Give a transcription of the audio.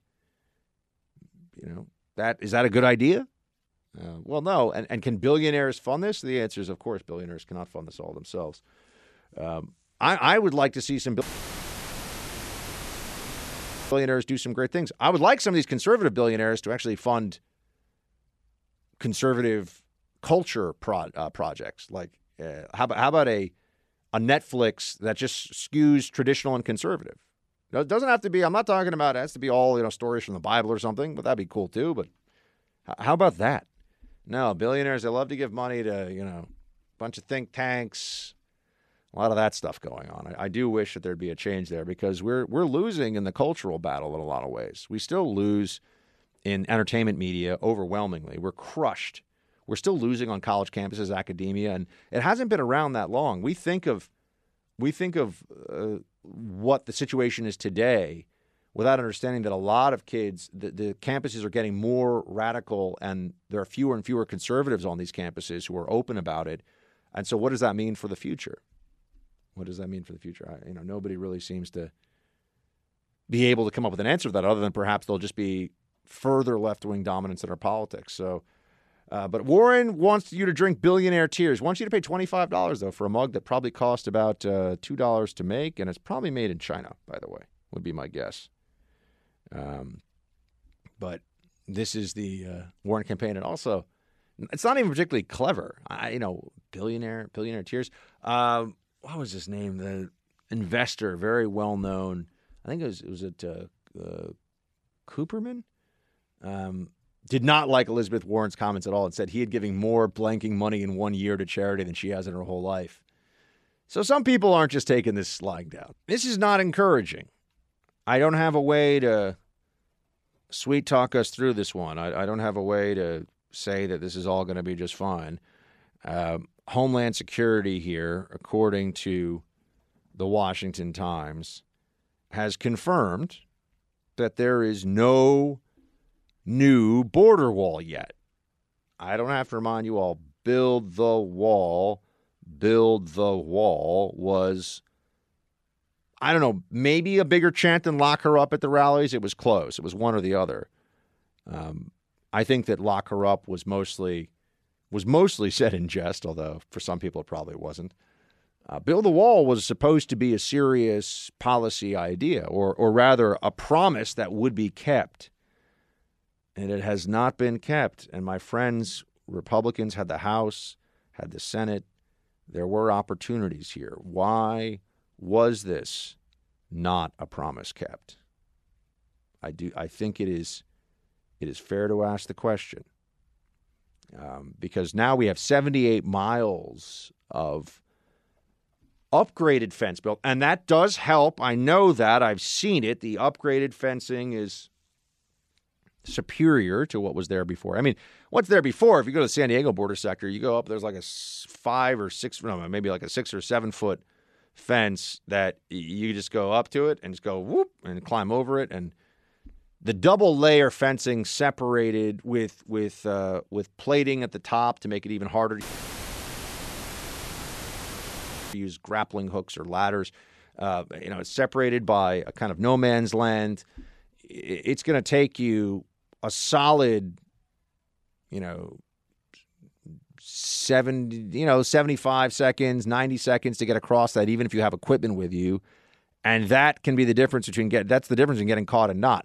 you know that is that a good idea uh, well no and and can billionaires fund this the answer is of course billionaires cannot fund this all themselves um, i i would like to see some billionaires do some great things i would like some of these conservative billionaires to actually fund conservative culture pro, uh, projects like uh, how about, how about a a Netflix that just skews traditional and conservative. You know, it doesn't have to be, I'm not talking about it has to be all, you know, stories from the Bible or something, but that'd be cool too. But how about that? No, billionaires, they love to give money to, you know, a bunch of think tanks, a lot of that stuff going on. I, I do wish that there'd be a change there because we're, we're losing in the cultural battle in a lot of ways. We still lose in entertainment media overwhelmingly. We're crushed. We're still losing on college campuses, academia, and it hasn't been around that long. We think of, we think of uh, what the situation is today, without understanding that a lot of kids, the, the campuses are getting more radical, and there are fewer and fewer conservatives on these campuses who are open about it. And so, what does that mean for the future? What does that mean for the future? I, you know, nobody really seems to be able to come up with an answer to that, other than perhaps there'll just be further left wing dominance in our politics. So. Uh, but Warren wants you to drink billionaire tears. Wants you to pay twenty five dollars though for a mug that probably cost about uh, two dollars to make, and it's probably made in China, by the way, would be my guess. Um, but this is the uh, Warren campaign, and also it's not even particularly clever. I, you know, billionaire billionaire tears. Uh, what was his name? The investor, very well known. I think it was was it uh, uh, Cooperman. Um, did not like Elizabeth Warren's comments at all and said he had given more blanking money in one year to charity than she has in her whole life. So some people aren't just taking this slide down. This is not encouraging. I don't have a way to sweet talk us through this one. I, I don't have a way to say that this is all going to be just fine. Uh, Homeland Security here, according to the Washington Times, has confirmed that there is no New border wall yet? I don't have to remind you all. Build the wall, build the wall was—I don't know, maybe a bigger chant than lock her up at the rallies. It was close. It was one or the other. um I think that lock her up was mostly was mostly said in jest, although for some people it probably wasn't. Uh, build the wall was supposed to be a serious policy idea, or or rather a promise that would be kept. And it has not been kept. And my friends, Republicans had the House, had the Senate. There were opportunities here. Why was this not a promise kept? I do. I think it is. It is fair to ask the question um, because now we have seventy-eight miles of upgraded fence built, and that does help. I know that. I've seen it. The upgraded fencing is. Superior to what was there before. I mean, what's there before? If you go to the San Diego border sector, you go up. There's like a five or six, no, maybe like a six or seven foot fence that you just go up to it and just go whoop and climb over it. And the double layer fencing, separated with with uh with plating at the top to make it even harder to use grappling hooks or ladders. uh You know, it's separated by a kind of no man's land. It's going to take you a solid, you know. Seven, you know, seventy-five seconds, ninety seconds to get across that. Even if you have equipment with you, and that can be the difference between get. That's the difference in getting caught and not.